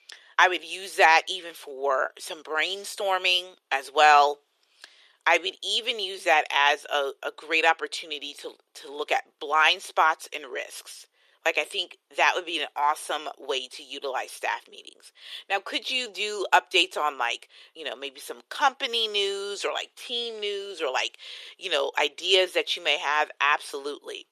I would use that even for some brainstorming as well. I would even use that as a, a great opportunity to to look at blind spots and risks. Like I think that would be an awesome way to utilize staff meetings. Now could you do updates on like, you know, maybe some company news or like team news or like, you know, ideas that you may have? Absolutely.